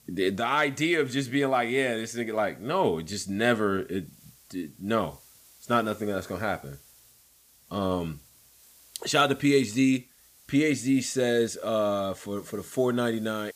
the, the idea of just being like yeah this nigga like no it just never it, it, no it's not nothing that's gonna happen. Um, shout out to PhD. PhD says uh for for the four ninety